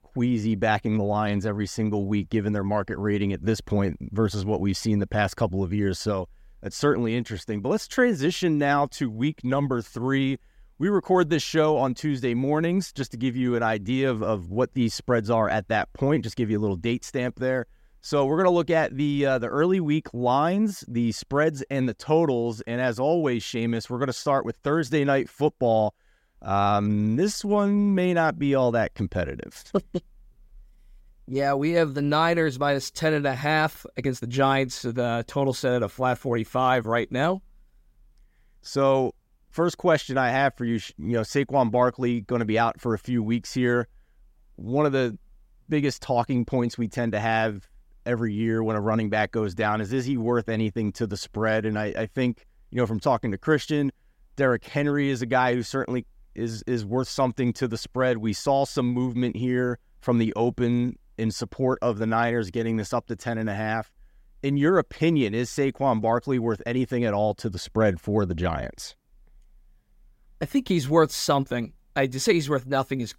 queasy backing the Lions every single week, given their market rating at this point versus what we've seen the past couple of years. So that's certainly interesting. But let's transition now to week number three. We record this show on Tuesday mornings just to give you an idea of, of what these spreads are at that point. Just give you a little date stamp there. So, we're going to look at the uh, the early week lines, the spreads, and the totals. And as always, Seamus, we're going to start with Thursday night football. Um, this one may not be all that competitive. yeah, we have the Niners by 10.5 against the Giants. So the total set at a flat 45 right now. So first question I have for you you know Saquon Barkley going to be out for a few weeks here one of the biggest talking points we tend to have every year when a running back goes down is is he worth anything to the spread and I, I think you know from talking to Christian Derek Henry is a guy who certainly is is worth something to the spread we saw some movement here from the open in support of the Niners getting this up to 10 and a half in your opinion is Saquon Barkley worth anything at all to the spread for the Giants I think he's worth something. i To say he's worth nothing is